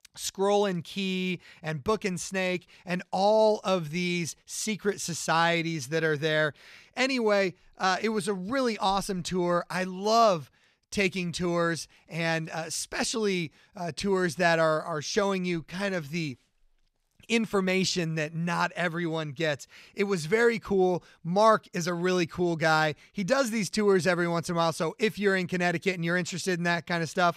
scroll and key and book and snake and all of these secret societies that are there. Anyway, uh it was a really awesome tour. I love taking tours and uh, especially uh tours that are are showing you kind of the information that not everyone gets. It was very cool. Mark is a really cool guy. He does these tours every once in a while, so if you're in Connecticut and you're interested in that kind of stuff,